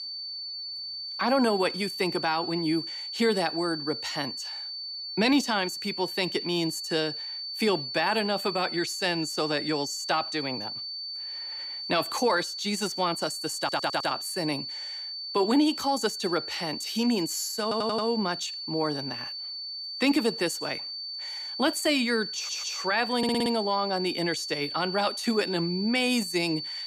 I don't know what you think about when you hear that word repent. Many times people think it means to feel bad enough about your sins so that you'll stop doing them. Now, of course, Jesus wants us to stop sinning, but when he calls us to repent, he means so much more than that think of it this way let's say you're traveling along on the interstate en route to an amazing